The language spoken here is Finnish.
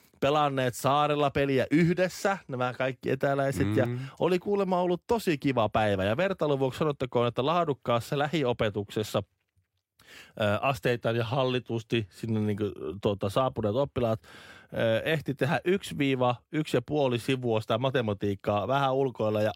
pelanneet saarella peliä yhdessä, nämä kaikki etäläiset, mm. ja oli kuulemma ollut tosi kiva päivä. Ja vertailun vuoksi sanottakoon, että laadukkaassa lähiopetuksessa asteittain ja hallitusti sinne niin kuin, tuota, saapuneet oppilaat ehti tehdä yksi viiva, yksi ja puoli sivua sitä matematiikkaa vähän ulkoilla ja